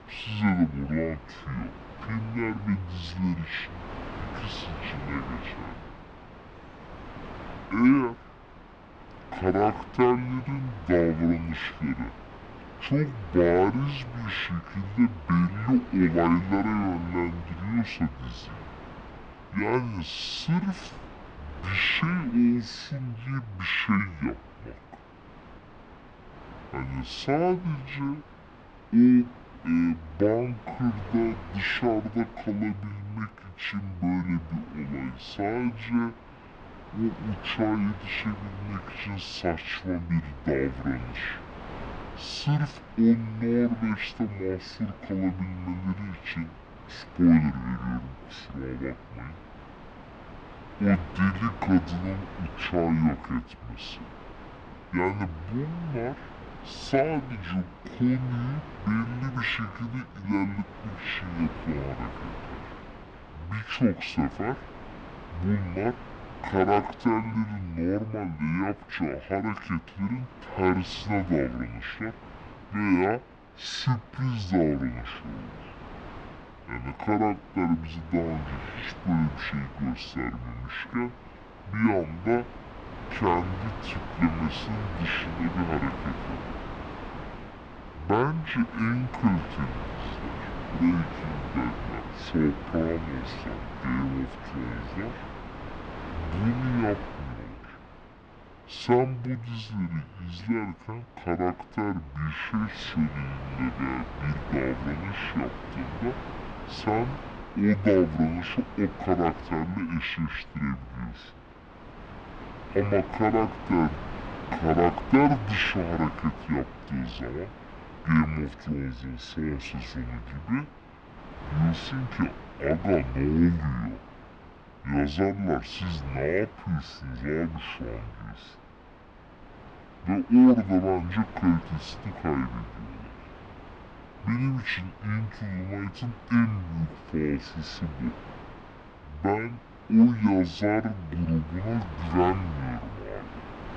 Size de buradan tüyo. Filmler ve diziler için ikisi için de geçerli. Eğer karakterlerin davranışları çok bariz bir şekilde belli olaylara yönlendiriyorsa diziyi, yani sırf bir şey olsun diye bir şey yapmak. Hani sadece o e, bankırda dışarıda kalabilmek için böyle bir olay. Sadece o uçağa yetişebilmek için saçma bir davranış. Sırf o Norveç'te mahsur kalabilmeleri için spoiler veriyorum kusuruma bakmayın. O deli kadının uçağı yok etmesi. Yani bunlar sadece konuyu belli bir şekilde ilerletmek için yapılan hareketler birçok sefer bunlar karakterleri normalde yapacağı hareketlerin tersine davranışlar veya sürpriz davranış olur. Yani karakter bize daha önce hiç böyle bir şey göstermemişken bir anda kendi tiplemesinin dışında bir hareket yapar. Bence en kaliteli diziler, Breaking Bad'ler, Sopranos'lar, Game of Thrones'lar bunu yapmıyorlar. Sen bu dizileri izlerken karakter bir şey söylediğinde veya bir davranış yaptığında sen o davranışı o karakterle eşleştirebiliyorsun. Ama karakter karakter dışı hareket yaptığı zaman Game of Thrones'un son sezonu gibi diyorsun ki aga ne oluyor? Yazarlar siz ne yapıyorsunuz abi şu an diyorsun. Ve orada bence kalitesini kaybediyor olay. Benim için Into the Night'ın en büyük falsosu bu. Ben o yazar grubuna güvenmiyorum abi.